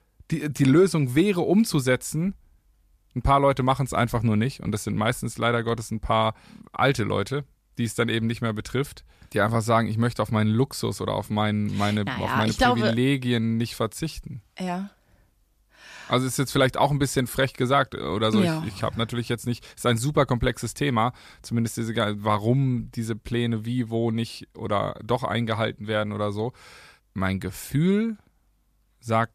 die, die Lösung wäre umzusetzen. Ein paar Leute machen es einfach nur nicht und das sind meistens leider Gottes ein paar alte Leute, die es dann eben nicht mehr betrifft, die einfach sagen, ich möchte auf meinen Luxus oder auf mein, meine, ja, auf meine ich Privilegien glaube, nicht verzichten. Ja. Also ist jetzt vielleicht auch ein bisschen frech gesagt oder so, ja. ich, ich habe natürlich jetzt nicht, es ist ein super komplexes Thema, zumindest egal, warum diese Pläne wie, wo nicht oder doch eingehalten werden oder so. Mein Gefühl